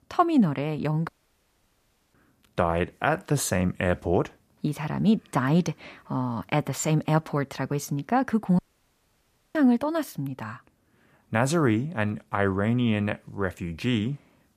터미널에 영감을 died at the same airport. 이 사람이 died 어, at the same airport 라고 했으니까 그 공항에서 세상을 떠났습니다. nazari an iranian